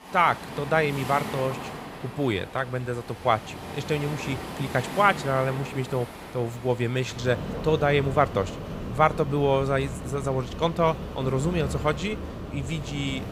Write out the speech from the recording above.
tak, to daje mi wartość. Kupuję, tak, będę za to płacił. Jeszcze nie musi klikać płać, ale musi mieć tą, tą w głowie myśl, że to daje mu wartość. Warto było za- za- założyć konto, on rozumie o co chodzi i widzi,